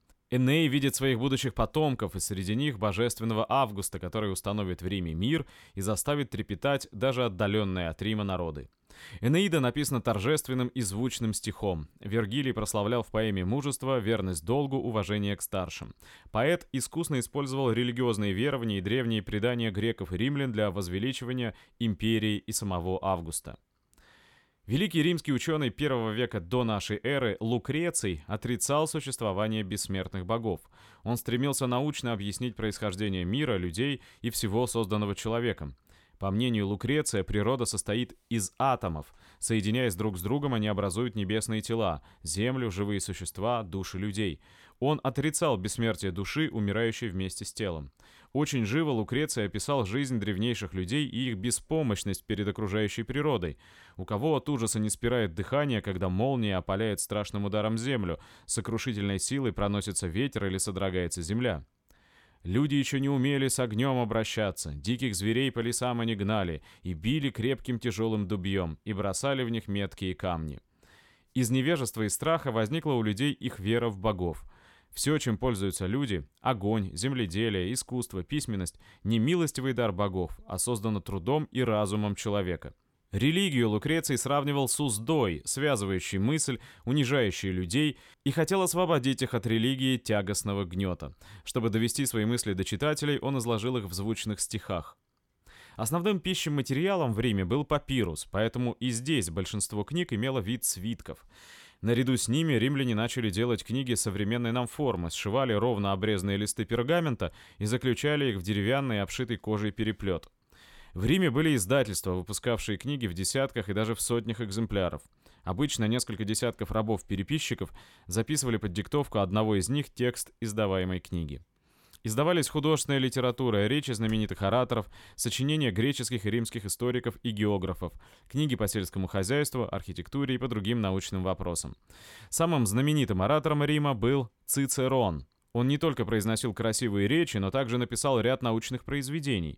Эней видит своих будущих потомков, и среди них божественного Августа, который установит в Риме мир и заставит трепетать даже отдаленные от Рима народы. Энеида написана торжественным и звучным стихом. Вергилий прославлял в поэме «Мужество», «Верность долгу», «Уважение к старшим». Поэт искусно использовал религиозные верования и древние предания греков и римлян для возвеличивания империи и самого Августа. Великий римский ученый первого века до нашей эры Лукреций отрицал существование бессмертных богов. Он стремился научно объяснить происхождение мира, людей и всего созданного человеком. По мнению Лукреция, природа состоит из атомов. Соединяясь друг с другом, они образуют небесные тела, землю, живые существа, души людей. Он отрицал бессмертие души, умирающей вместе с телом. Очень живо Лукреция описал жизнь древнейших людей и их беспомощность перед окружающей природой. У кого от ужаса не спирает дыхание, когда молния опаляет страшным ударом землю, сокрушительной силой проносится ветер или содрогается земля. Люди еще не умели с огнем обращаться, диких зверей по лесам они гнали, и били крепким тяжелым дубьем, и бросали в них метки и камни. Из невежества и страха возникла у людей их вера в богов. Все, чем пользуются люди огонь, земледелие, искусство, письменность, не милостивый дар богов, а создано трудом и разумом человека. Религию Лукреций сравнивал с уздой, связывающей мысль, унижающей людей, и хотел освободить их от религии тягостного гнета. Чтобы довести свои мысли до читателей, он изложил их в звучных стихах. Основным пищем материалом в Риме был папирус, поэтому и здесь большинство книг имело вид свитков. Наряду с ними римляне начали делать книги современной нам формы, сшивали ровно обрезанные листы пергамента и заключали их в деревянной обшитый кожей переплет. В Риме были издательства, выпускавшие книги в десятках и даже в сотнях экземпляров. Обычно несколько десятков рабов-переписчиков записывали под диктовку одного из них текст издаваемой книги. Издавались художественная литература, речи знаменитых ораторов, сочинения греческих и римских историков и географов, книги по сельскому хозяйству, архитектуре и по другим научным вопросам. Самым знаменитым оратором Рима был Цицерон. Он не только произносил красивые речи, но также написал ряд научных произведений.